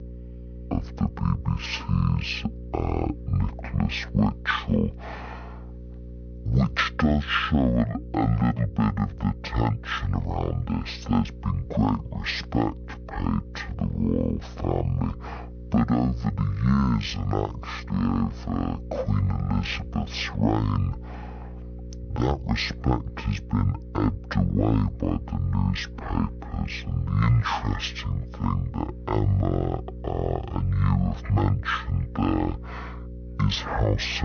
of the BBC's uh, Nicholas Witchell, which does show a, a little bit of the tension around this. There's been great respect paid to the royal family, but over the years and actually over Queen Elizabeth's reign. That respect has been ebbed away by the newspapers. And the interesting thing that Emma uh, and you have mentioned there is how